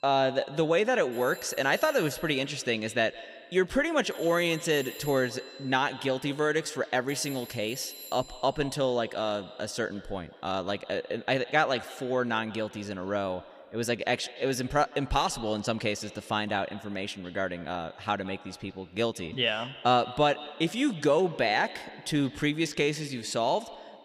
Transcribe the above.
uh, th- the way that it works, and I thought it was pretty interesting is that you're pretty much oriented towards not guilty verdicts for every single case up up until like uh, a certain point. Uh, like uh, I got like four non-guilties in a row. It was like actually ex- it was imp- impossible in some cases to find out information regarding uh, how to make these people guilty. Yeah, uh, but if you go back to previous cases you've solved,